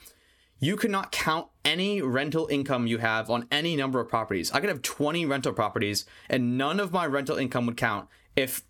you cannot count any rental income you have on any number of properties. I could have 20 rental properties and none of my rental income would count if